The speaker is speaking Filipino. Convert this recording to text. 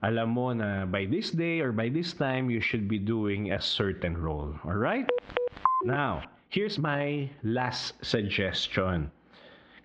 Alam mo na by this day or by this time, you should be doing a certain role. Alright? Now, here's my last suggestion.